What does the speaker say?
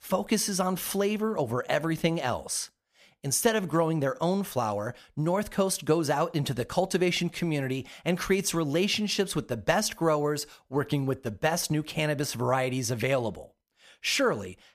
focuses on flavor over everything else. Instead of growing their own flower, North Coast goes out into the cultivation community and creates relationships with the best growers, working with the best new cannabis varieties available. Surely,